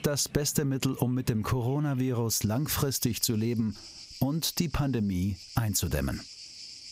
das beste Mittel, um mit dem Coronavirus langfristig zu leben und die Pandemie einzudämmen.